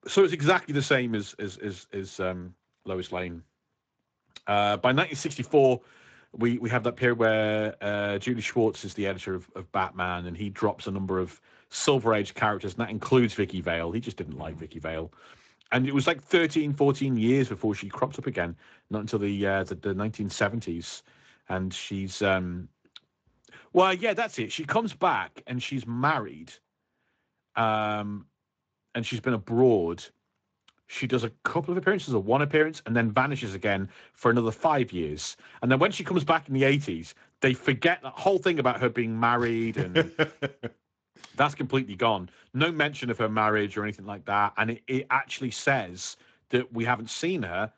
So it's exactly the same as as is as, as, um, Lois Lane. Uh, by nineteen sixty four we we have that period where uh, Julie Schwartz is the editor of, of Batman and he drops a number of Silver Age characters, and that includes Vicky Vale. He just didn't mm-hmm. like Vicky Vale. And it was like 13, 14 years before she cropped up again, not until the uh, the, the 1970s. And she's. Um, well, yeah, that's it. She comes back and she's married, um, and she's been abroad. She does a couple of appearances, or one appearance, and then vanishes again for another five years. And then when she comes back in the eighties, they forget that whole thing about her being married, and that's completely gone. No mention of her marriage or anything like that. And it, it actually says that we haven't seen her